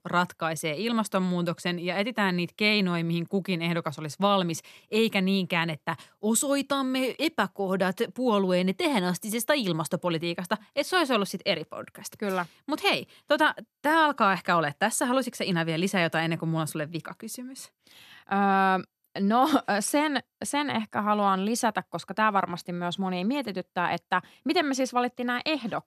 ratkaisee ilmastonmuutoksen ja etitään niitä keinoja, mihin kukin ehdokas olisi valmis, eikä niinkään, että osoitamme epäkohdat puolueen ja tehenastisesta ilmastopolitiikasta. Että se olisi ollut sit eri podcast. Kyllä. Mutta hei, tota, tämä alkaa ehkä ole tässä. Haluaisitko sinä Ina vielä lisää jotain ennen kuin mulla on sulle vika kysymys? Ö... No sen, sen ehkä haluan lisätä, koska tämä varmasti myös moni ei mietityttää, että miten me siis valittiin nämä